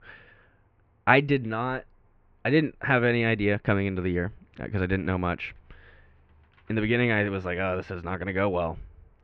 I did not, I didn't have any idea coming into the year because I didn't know much. In the beginning, I was like, "Oh, this is not going to go well."